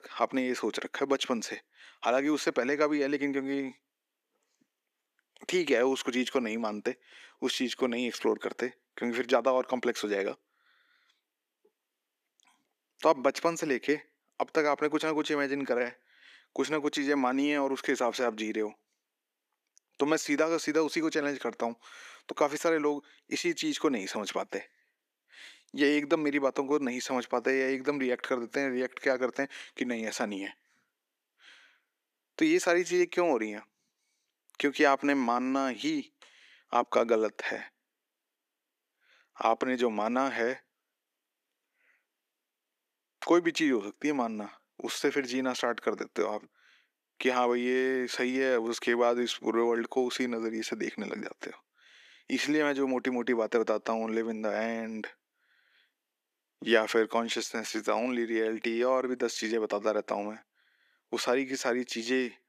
आपने ये सोच रखा है बचपन से हालांकि उससे पहले का भी है लेकिन क्योंकि ठीक है उस चीज़ को नहीं मानते उस चीज़ को नहीं एक्सप्लोर करते क्योंकि फिर ज़्यादा और कॉम्प्लेक्स हो जाएगा तो आप बचपन से लेके अब तक आपने कुछ ना कुछ इमेजिन करा है कुछ ना कुछ चीज़ें मानी हैं और उसके हिसाब से आप जी रहे हो तो मैं सीधा का सीधा उसी को चैलेंज करता हूँ तो काफ़ी सारे लोग इसी चीज़ को नहीं समझ पाते ये एकदम मेरी बातों को नहीं समझ पाते या एकदम रिएक्ट कर देते हैं रिएक्ट क्या करते हैं कि नहीं ऐसा नहीं है तो ये सारी चीज़ें क्यों हो रही हैं क्योंकि आपने मानना ही आपका गलत है आपने जो माना है कोई भी चीज़ हो सकती है मानना उससे फिर जीना स्टार्ट कर देते हो आप कि हाँ भाई ये सही है उसके बाद इस पूरे वर्ल्ड को उसी नज़रिए से देखने लग जाते हो इसलिए मैं जो मोटी मोटी बातें बताता हूँ लिव इन द एंड या फिर consciousness is the only reality या और भी दस चीज़ें बताता रहता हूँ मैं वो सारी की सारी चीज़ें